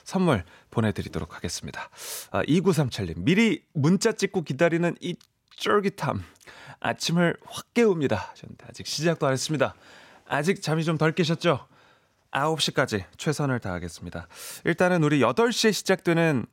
선물 보내드리도록 하겠습니다. 2937님, 미리 문자 찍고 기다리는 이 쫄깃함. 아침을 확 깨웁니다. 전 아직 시작도 안 했습니다. 아직 잠이 좀덜 깨셨죠? 9시까지 최선을 다하겠습니다. 일단은 우리 8시에 시작되는